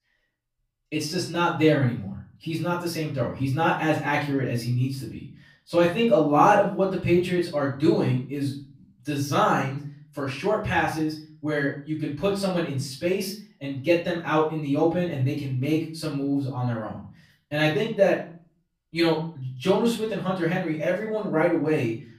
It's just not there anymore. He's not the same thrower. He's not as accurate as he needs to be. So I think a lot of what the Patriots are doing is designed for short passes where you can put someone in space and get them out in the open and they can make some moves on their own. And I think that. You know, Jonah Smith and Hunter Henry. Everyone right away